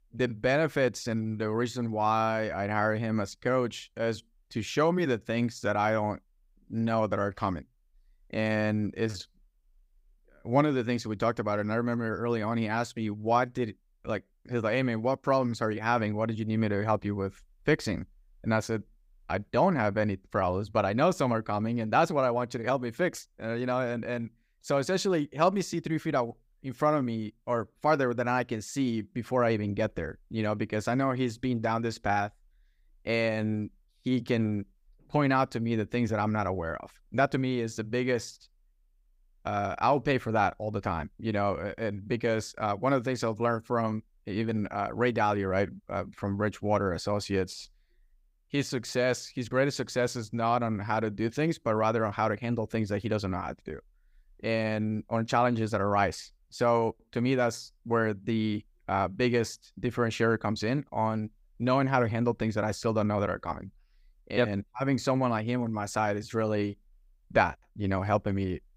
the benefits and the reason why I hired him as coach is to show me the things that I don't know that are coming. And it's one of the things that we talked about. And I remember early on, he asked me, "What did like?" He's like, "Hey, man, what problems are you having? What did you need me to help you with fixing?" And I said. I don't have any problems, but I know some are coming, and that's what I want you to help me fix. Uh, you know, and, and so essentially, help me see three feet out in front of me or farther than I can see before I even get there. You know, because I know he's been down this path, and he can point out to me the things that I'm not aware of. And that to me is the biggest. Uh, I'll pay for that all the time. You know, and because uh, one of the things I've learned from even uh, Ray Dalio, right, uh, from Rich Water Associates. His success, his greatest success is not on how to do things, but rather on how to handle things that he doesn't know how to do and on challenges that arise. So, to me, that's where the uh, biggest differentiator comes in on knowing how to handle things that I still don't know that are coming. And having someone like him on my side is really that, you know, helping me